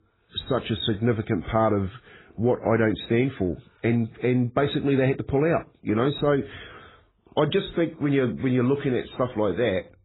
such a significant part of what I don't stand for, and, and basically they had to pull out, you know. So, I just think when you're when you're looking at stuff like that,